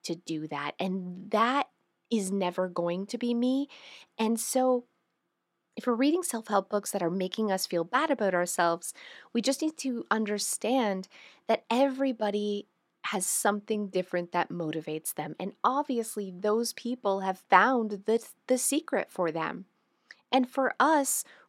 to do that. And that is never going to be me. And so, if we're reading self help books that are making us feel bad about ourselves, we just need to understand that everybody has something different that motivates them. And obviously, those people have found the, the secret for them. And for us,